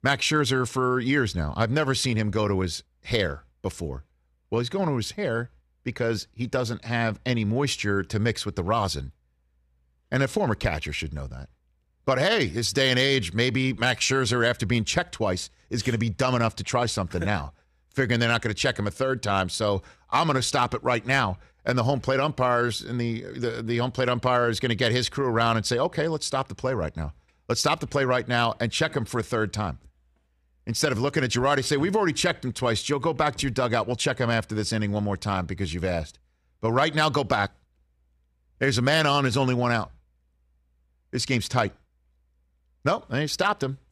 Max Scherzer for years now. I've never seen him go to his hair before. Well, he's going to his hair because he doesn't have any moisture to mix with the rosin. And a former catcher should know that. But hey, this day and age, maybe Max Scherzer, after being checked twice, is going to be dumb enough to try something now." Figuring they're not going to check him a third time. So I'm going to stop it right now. And the home plate umpires and the, the, the home plate umpire is going to get his crew around and say, okay, let's stop the play right now. Let's stop the play right now and check him for a third time. Instead of looking at Girardi, say, we've already checked him twice. Joe, go back to your dugout. We'll check him after this inning one more time because you've asked. But right now, go back. There's a man on, there's only one out. This game's tight. Nope, they stopped him.